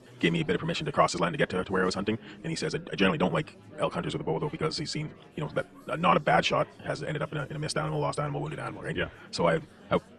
Gave me a bit of permission to cross his land to get to to where I was hunting, and he says I, I generally don't like elk hunters with a bow though because he's seen you know that a, not a bad shot has ended up in a in a missed animal, lost animal, wounded animal, right? Yeah. So I